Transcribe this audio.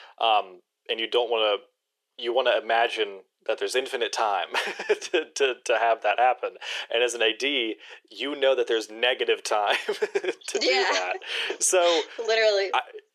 um, and you don't wanna. You want to imagine that there's infinite time to, to, to have that happen. And as an AD, you know that there's negative time to yeah. do that. So, literally. I,